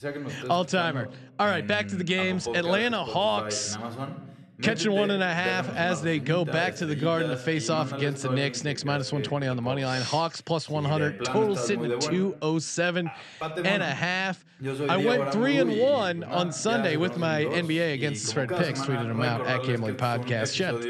all timer. All right, back to the games. Atlanta Hawks. Catching one and a half as they go back to the garden to face off against the Knicks. Knicks minus 120 on the money line. Hawks plus 100. Total sitting at 207 and a half. I went three and one on Sunday with my NBA against the spread picks. Tweeted them out at gambling podcast. Shout out to